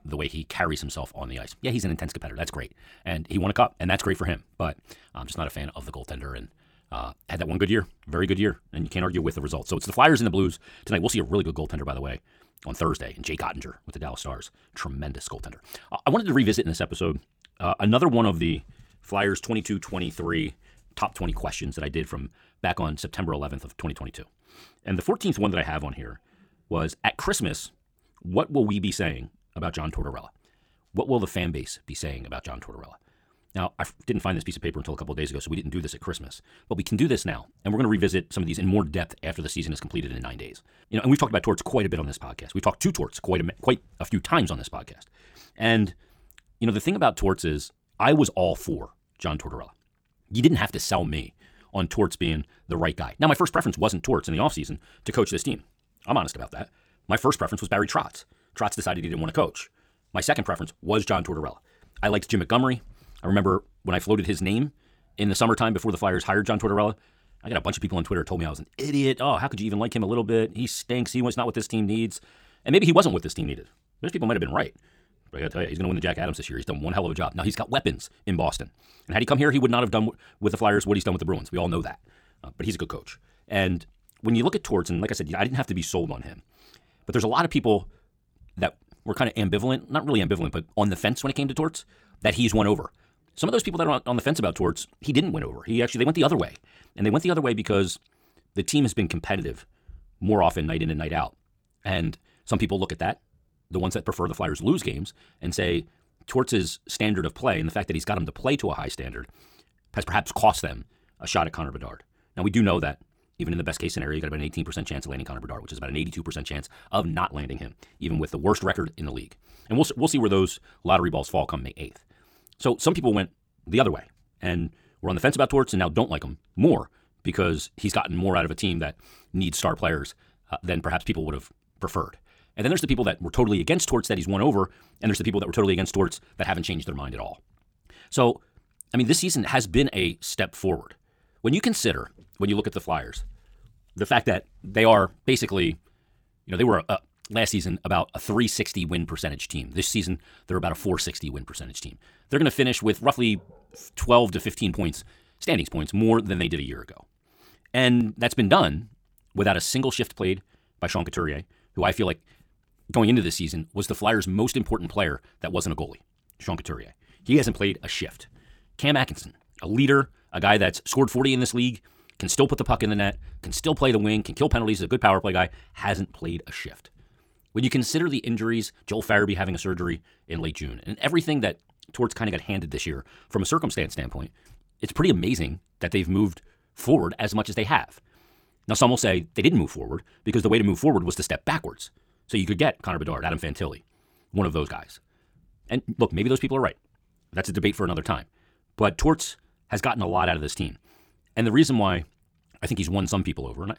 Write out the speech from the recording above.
the way he carries himself on the ice yeah he's an intense competitor that's great and he won a cup and that's great for him but i'm just not a fan of the goaltender and uh, had that one good year very good year and you can't argue with the results so it's the flyers and the blues tonight we'll see a really good goaltender by the way on thursday and jake ottinger with the dallas stars tremendous goaltender i wanted to revisit in this episode uh, another one of the Flyers twenty two twenty three top twenty questions that I did from back on September eleventh of twenty twenty two, and the fourteenth one that I have on here was at Christmas. What will we be saying about John Tortorella? What will the fan base be saying about John Tortorella? Now I f- didn't find this piece of paper until a couple of days ago, so we didn't do this at Christmas, but we can do this now. And we're going to revisit some of these in more depth after the season is completed in nine days. You know, and we've talked about torts quite a bit on this podcast. We've talked to Torts quite a, quite a few times on this podcast. And, you know, the thing about torts is I was all for John Tortorella. You didn't have to sell me on torts being the right guy. Now, my first preference wasn't torts in the offseason to coach this team. I'm honest about that my first preference was barry trotz. trotz decided he didn't want to coach. my second preference was john tortorella. i liked jim montgomery. i remember when i floated his name in the summertime before the flyers hired john tortorella. i got a bunch of people on twitter who told me i was an idiot. oh, how could you even like him a little bit? he stinks. he was not what this team needs. and maybe he wasn't what this team needed. those people might have been right. But I gotta tell you, he's gonna win the Jack Adams this year. He's done one hell of a job. Now, he's got weapons in Boston. And had he come here, he would not have done w- with the Flyers what he's done with the Bruins. We all know that. Uh, but he's a good coach. And when you look at Torts, and like I said, I didn't have to be sold on him, but there's a lot of people that were kind of ambivalent, not really ambivalent, but on the fence when it came to Torts that he's won over. Some of those people that are on the fence about Torts. He didn't win over. He actually they went the other way. And they went the other way because the team has been competitive more often, night in and night out. And some people look at that. The ones that prefer the Flyers lose games and say Torts' his standard of play and the fact that he's got them to play to a high standard has perhaps cost them a shot at Connor Bedard. Now we do know that even in the best case scenario you got about an 18% chance of landing Connor Bedard which is about an 82% chance of not landing him even with the worst record in the league. And we'll we'll see where those lottery balls fall come May 8th. So some people went the other way and were on the fence about Torts and now don't like him more because he's gotten more out of a team that needs star players uh, than perhaps people would have preferred. And then there's the people that were totally against Torts that he's won over. And there's the people that were totally against Torts that haven't changed their mind at all. So, I mean, this season has been a step forward. When you consider, when you look at the Flyers, the fact that they are basically, you know, they were uh, last season about a 360 win percentage team. This season, they're about a 460 win percentage team. They're going to finish with roughly 12 to 15 points, standings points, more than they did a year ago. And that's been done without a single shift played by Sean Couturier, who I feel like going into this season was the Flyers' most important player that wasn't a goalie. Sean Couturier. He hasn't played a shift. Cam Atkinson, a leader, a guy that's scored 40 in this league. Can still put the puck in the net. Can still play the wing. Can kill penalties. Is a good power play guy. Hasn't played a shift. When you consider the injuries, Joel Farabee having a surgery in late June, and everything that Torts kind of got handed this year from a circumstance standpoint, it's pretty amazing that they've moved forward as much as they have. Now, some will say they didn't move forward because the way to move forward was to step backwards so you could get Connor Bedard, Adam Fantilli, one of those guys. And look, maybe those people are right. That's a debate for another time. But Torts has gotten a lot out of this team. And the reason why I think he's won some people over and I,